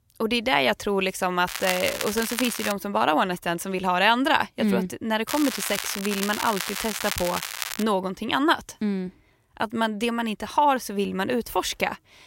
och det är där jag tror liksom att, och sen så finns det ju de som bara har one night stand som vill ha det andra. Jag mm. tror att när det kommer till sex så vill man alltid testa på någonting annat. Mm. Att man, det man inte har så vill man utforska.